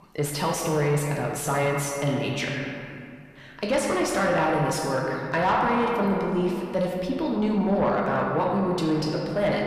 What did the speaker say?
is tell stories about science and nature. I guess when I started out in this work, I operated from the belief that if people knew more about what we were doing to the